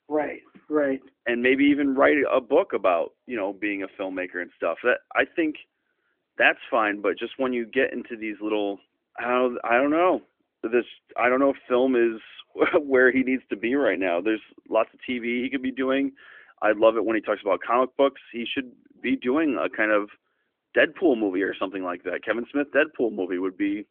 right right and maybe even write a book about you know being a filmmaker and stuff that i think that's fine but just when you get into these little i don't know this i don't know if film is where he needs to be right now there's lots of tv he could be doing i love it when he talks about comic books he should be doing a kind of deadpool movie or something like that kevin smith deadpool movie would be